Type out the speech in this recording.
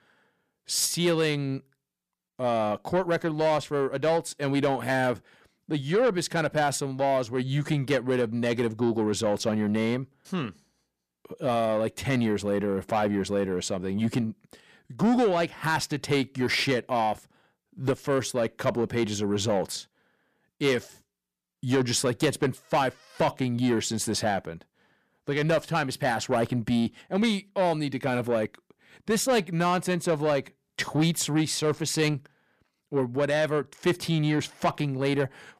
sealing uh, court record laws for adults, and we don't have. the like Europe has kind of passed some laws where you can get rid of negative Google results on your name, hmm. uh, like ten years later or five years later or something. You can Google like has to take your shit off. The first, like, couple of pages of results. If you're just like, yeah, it's been five fucking years since this happened. Like, enough time has passed where I can be. And we all need to kind of like, this like nonsense of like tweets resurfacing or whatever 15 years fucking later.